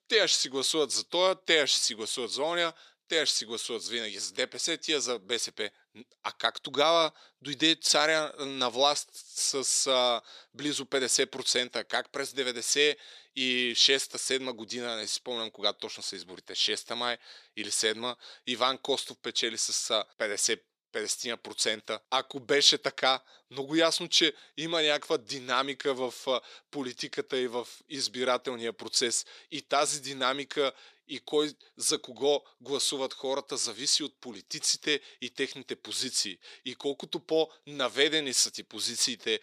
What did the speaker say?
Те ще си гласуват за тоя, те ще си гласуват за оня. Те ще си гласуват винаги за ДПС, тия за БСП. А как тогава дойде царя на власт с близо 50%? Как през 96-7 година, не си спомням кога точно са изборите, 6 май или 7, Иван Костов печели с 50-50%. Ако беше така, много ясно, че има някаква динамика в политиката и в избирателния процес. И тази динамика и кой за кого гласуват хората зависи от политиците и техните позиции. И колкото по-наведени са ти позициите